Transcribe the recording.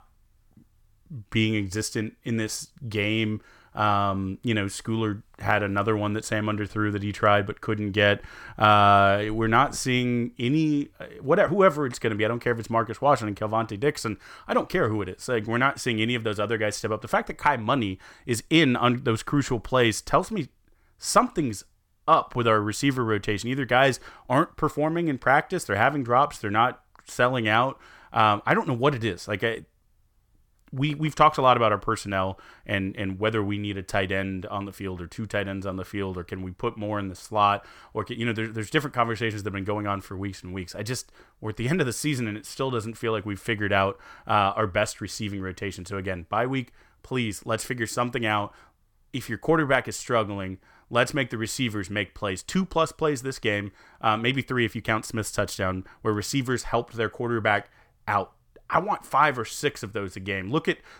being existent in this game. Um, you know, schooler had another one that Sam under threw that he tried, but couldn't get. Uh, We're not seeing any, whatever, whoever it's going to be. I don't care if it's Marcus Washington, Calvante Dixon. I don't care who it is. Like we're not seeing any of those other guys step up. The fact that Kai money is in on those crucial plays tells me something's up with our receiver rotation. Either guys aren't performing in practice. They're having drops. They're not selling out. Um, I don't know what it is. Like I, we, we've talked a lot about our personnel and, and whether we need a tight end on the field or two tight ends on the field or can we put more in the slot or can, you know there, there's different conversations that have been going on for weeks and weeks i just we're at the end of the season and it still doesn't feel like we've figured out uh, our best receiving rotation so again bye week please let's figure something out if your quarterback is struggling let's make the receivers make plays two plus plays this game uh, maybe three if you count smith's touchdown where receivers helped their quarterback out I want five or six of those a game. Look at